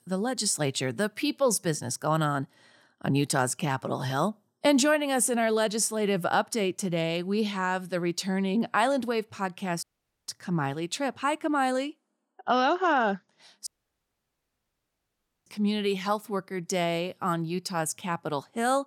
the legislature, the people's business going on on Utah's Capitol Hill. And joining us in our legislative update today, we have the returning Island Wave podcast host, Kamile Tripp. Hi, Kamile. Aloha. So Community Health Worker Day on Utah's Capitol Hill,